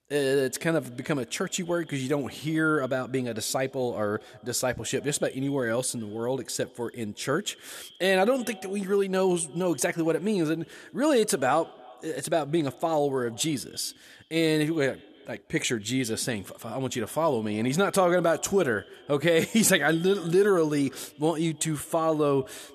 it's kind of become a churchy word because you don't hear about being a disciple or discipleship just about anywhere else in the world except for in church. And I don't think that we really know know exactly what it means. And really, it's about it's about being a follower of Jesus. And if you like picture Jesus saying, F- "I want you to follow me." and he's not talking about Twitter, okay? He's like, "I li- literally want you to follow